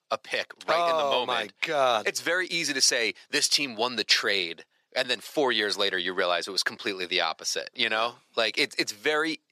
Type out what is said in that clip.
a pick right oh, in the moment. Oh my god! It's very easy to say this team won the trade. And then four years later, you realize it was completely the opposite. You know, like it's it's very